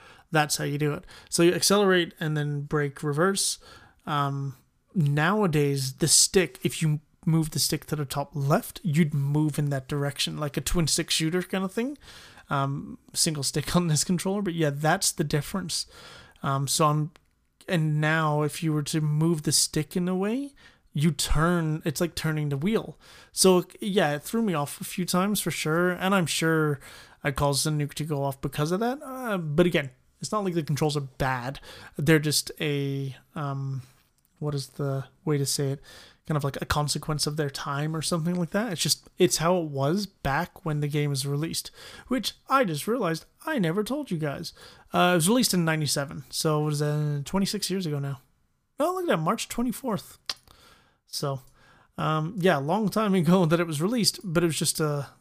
that's how you do it. So you accelerate and then break reverse. Um Nowadays, the stick, if you move the stick to the top left, you'd move in that direction, like a twin stick shooter kind of thing. Um Single stick on this controller, but yeah, that's the difference. Um, so, I'm, and now if you were to move the stick in a way, you turn it's like turning the wheel so yeah it threw me off a few times for sure and i'm sure i caused the nuke to go off because of that uh, but again it's not like the controls are bad they're just a um, what is the way to say it kind of like a consequence of their time or something like that it's just it's how it was back when the game was released which i just realized i never told you guys uh, it was released in 97 so it was uh, 26 years ago now oh look at that march 24th so um yeah long time ago that it was released but it was just a